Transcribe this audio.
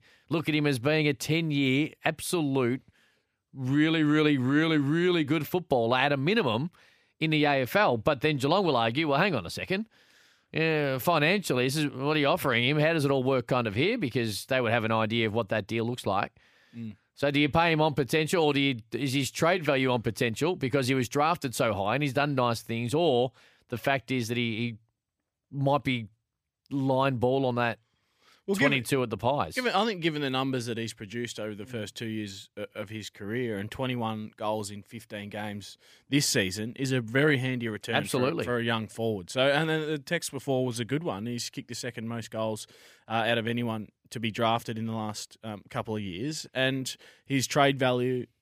look at him as being a ten-year absolute, really, really, really, really good football at a minimum, in the AFL. But then Geelong will argue, well, hang on a second. Yeah, financially, this is what are you offering him? How does it all work, kind of here, because they would have an idea of what that deal looks like. Mm. So, do you pay him on potential, or do you, is his trade value on potential because he was drafted so high and he's done nice things, or the fact is that he, he might be line ball on that well, twenty-two given, at the pies? Given, I think, given the numbers that he's produced over the first two years of his career and twenty-one goals in fifteen games this season, is a very handy return Absolutely. For, for a young forward. So, and the text before was a good one. He's kicked the second most goals uh, out of anyone. To be drafted in the last um, couple of years. And his trade value